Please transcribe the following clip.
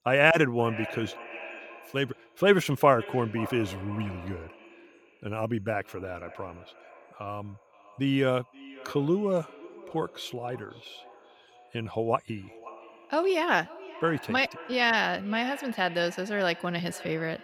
i added one because flavor flavor from fire corn beef is really good and i'll be back for that i promise um, the uh kalua pork sliders in hawaii oh yeah very tasty my, yeah my husband's had those those are like one of his